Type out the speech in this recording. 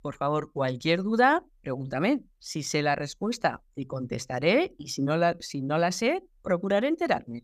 Por favor, cualquier duda, pregúntame. Si sé la respuesta, sí contestaré y si no, la, si no la sé, procuraré enterarme.